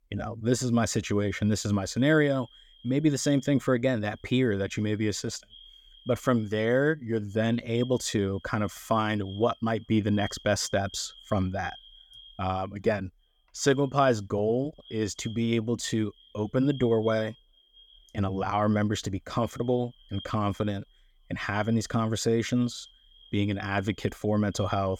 you know, this is my situation. This is my scenario. Maybe the same thing for, again, that peer that you may be assisting. But from there, you're then able to kind of find what might be the next best steps from that. Um, again, Sigma Pi's goal is to be able to open the doorway and allow our members to be comfortable and confident in having these conversations, being an advocate for mental